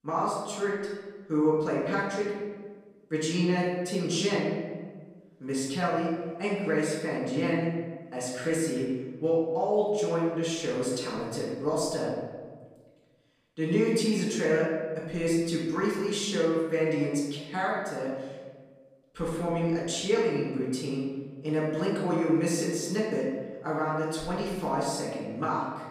Miles tritt who will play Patrick, Regina Tingjian, Miss Kelly, and Grace Fangian as Chrissy will all join the show's talented roster. The new teaser trailer appears to briefly show Fandian's character performing a cheerleading routine in a blink or you'll miss it snippet around the 25 second mark.